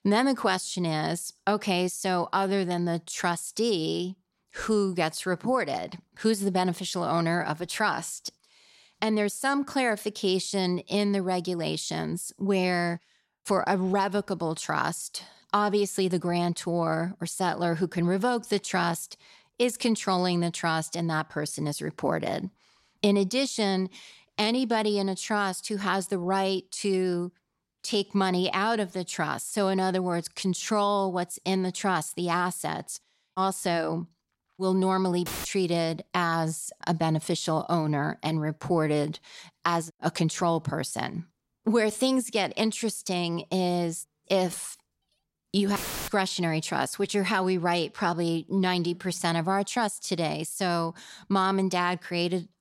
then the question is, okay, so other than the trustee, who gets reported? Who's the beneficial owner of a trust? And there's some clarification in the regulations where for a revocable trust Obviously, the grantor or settler who can revoke the trust is controlling the trust, and that person is reported. In addition, anybody in a trust who has the right to take money out of the trust, so in other words, control what's in the trust, the assets, also will normally treated as a beneficial owner and reported as a control person. Where things get interesting is if you have discretionary trusts, which are how we write probably 90% of our trust today. so mom and dad created